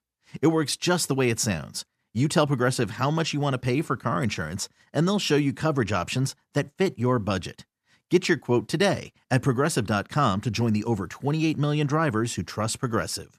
It works just the way it sounds. You tell Progressive how much you want to pay for car insurance, and they'll show you coverage options that fit your budget. Get your quote today at progressive.com to join the over 28 million drivers who trust progressive,